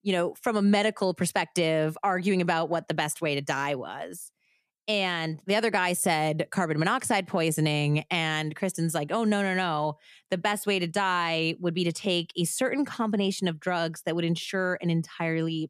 you know from a medical perspective arguing about what the best way to die was and the other guy said carbon monoxide poisoning. And Kristen's like, oh, no, no, no. The best way to die would be to take a certain combination of drugs that would ensure an entirely